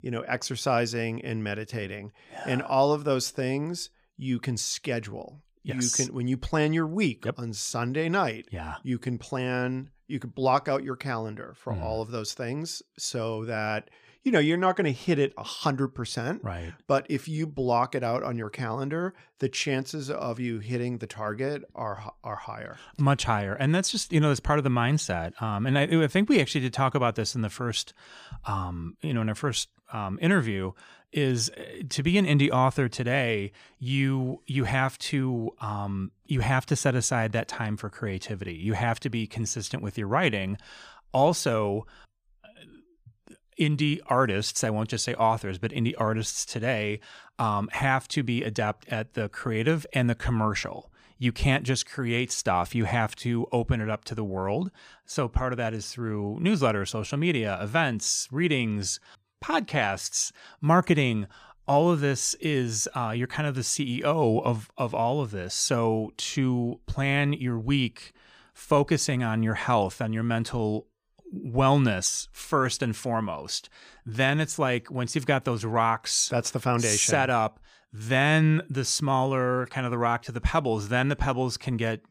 you know exercising and meditating yeah. and all of those things you can schedule yes. you can when you plan your week yep. on sunday night yeah. you can plan you could block out your calendar for yeah. all of those things so that, you know, you're not going to hit it a hundred percent, but if you block it out on your calendar, the chances of you hitting the target are, are higher, much higher. And that's just, you know, that's part of the mindset. Um, and I, I, think we actually did talk about this in the first, um, you know, in our first Um, interview is uh, to be an indie author today. You, you have to, um, you have to set aside that time for creativity. You have to be consistent with your writing. Also, indie artists, I won't just say authors, but indie artists today, um, have to be adept at the creative and the commercial. You can't just create stuff. You have to open it up to the world. So part of that is through newsletters, social media, events, readings. Podcasts, marketing, all of this is—you're uh, kind of the CEO of of all of this. So to plan your week, focusing on your health and your mental. Wellness, first and foremost, then it's like once you've got those rocks, that's the foundation set up, then the smaller kind of the rock to the pebbles, then the pebbles can get